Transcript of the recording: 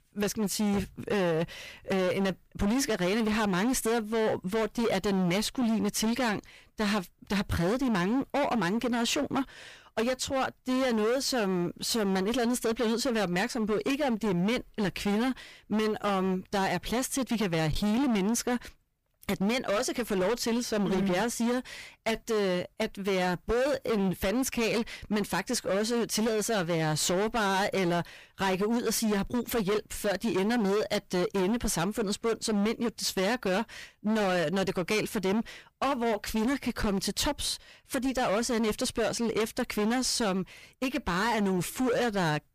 Hvad skal man sige, øh, øh, en af politiske Vi har mange steder, hvor, hvor det er den maskuline tilgang, der har, der har præget det i mange år og mange generationer. Og jeg tror, det er noget, som, som man et eller andet sted bliver nødt til at være opmærksom på. Ikke om det er mænd eller kvinder, men om der er plads til, at vi kan være hele mennesker at mænd også kan få lov til, som Marie mm. siger, at, øh, at være både en fandenskal, men faktisk også tillade sig at være sårbare, eller række ud og sige, at jeg har brug for hjælp, før de ender med at øh, ende på samfundets bund, som mænd jo desværre gør, når når det går galt for dem og hvor kvinder kan komme til tops, fordi der også er en efterspørgsel efter kvinder, som ikke bare er nogle furier, der